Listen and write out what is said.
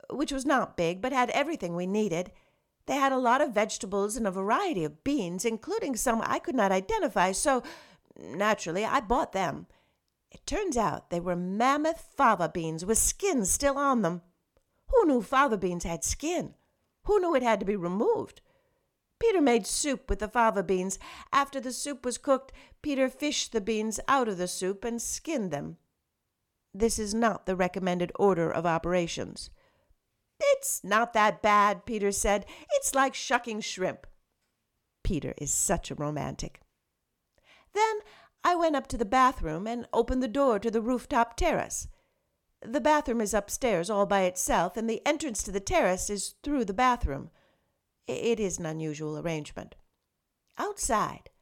which was not big, but had everything we needed. They had a lot of vegetables and a variety of beans, including some I could not identify, so, naturally, I bought them. It turns out they were mammoth fava beans with skin still on them. Who knew fava beans had skin? Who knew it had to be removed? peter made soup with the fava beans. After the soup was cooked, peter fished the beans out of the soup and skinned them. This is not the recommended order of operations. "It's not that bad," peter said; "it's like shucking shrimp." peter is such a romantic. Then I went up to the bathroom and opened the door to the rooftop terrace. The bathroom is upstairs all by itself and the entrance to the terrace is through the bathroom. It is an unusual arrangement. Outside,